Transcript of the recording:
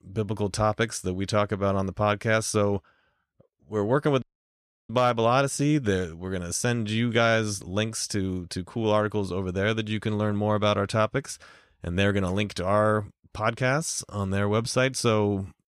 biblical topics that we talk about on the podcast. So we're working with Bible Odyssey. They're, we're going to send you guys links to to cool articles over there that you can learn more about our topics, and they're going to link to our podcasts on their website. So,